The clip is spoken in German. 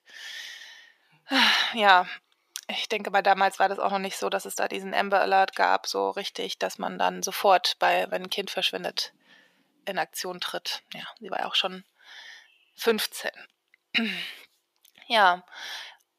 äh, ja, ich denke mal, damals war das auch noch nicht so, dass es da diesen Amber Alert gab, so richtig, dass man dann sofort, bei, wenn ein Kind verschwindet, in Aktion tritt. Ja, sie war ja auch schon. 15. ja,